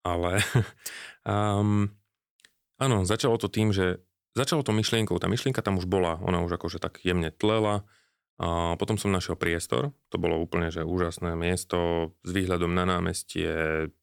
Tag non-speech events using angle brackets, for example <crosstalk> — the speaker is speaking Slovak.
ale ale <laughs> um, Áno, začalo to tým, že začalo to myšlienkou, tá myšlienka tam už bola, ona už akože tak jemne tlela a potom som našiel priestor, to bolo úplne že úžasné miesto s výhľadom na námestie,